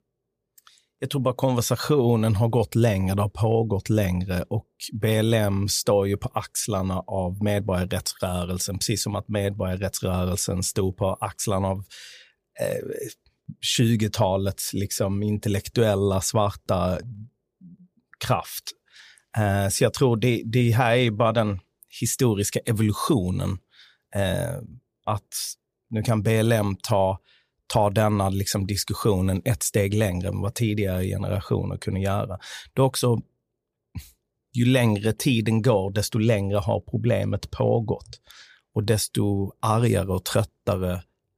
Jag tror bara konversationen har gått längre, det har pågått längre och BLM står ju på axlarna av medborgarrättsrörelsen, precis som att medborgarrättsrörelsen stod på axlarna av eh, 20-talets liksom, intellektuella svarta kraft. Eh, så jag tror det, det här är bara den historiska evolutionen, eh, att nu kan BLM ta ta denna liksom, diskussionen ett steg längre än vad tidigare generationer kunde göra. Det är också, ju längre tiden går, desto längre har problemet pågått. Och desto argare och tröttare